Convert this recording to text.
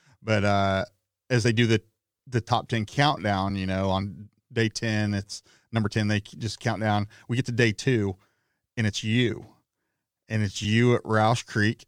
but uh, as they do the, the top ten countdown you know on Day 10, it's number 10. They just count down. We get to day two, and it's you. And it's you at Roush Creek,